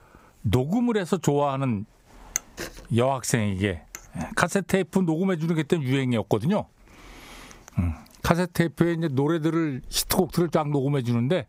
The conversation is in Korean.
녹음을 해서 좋아하는 여학생에게 카세트 테이프 녹음해주는 게 유행이었거든요. 카세트 테이프에 이제 노래들을 히트곡들을 딱 녹음해 주는데